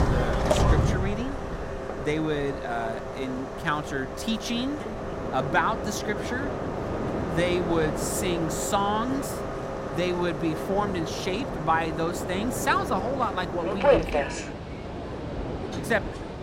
the scripture reading, they would uh, encounter teaching. About the scripture, they would sing songs, they would be formed and shaped by those things. Sounds a whole lot like what we do here, except